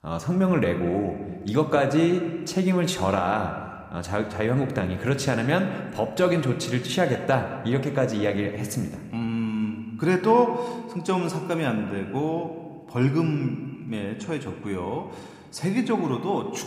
어, 성명을 내고 이것까지 책임을 져라. 자, 자유한국당이 그렇지 않으면 법적인 조치를 취하겠다. 이렇게까지 이야기를 했습니다. 음, 그래도 승점 은 삭감이 안 되고 벌금에 처해졌고요. 세계적으로도